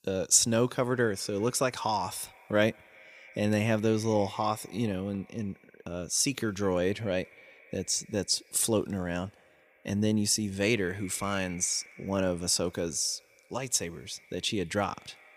uh, snow-covered earth. So it looks like Hoth, right? And they have those little Hoth, you know, and uh, Seeker droid, right? That's that's floating around and then you see Vader who finds one of Ahsoka's lightsabers that she had dropped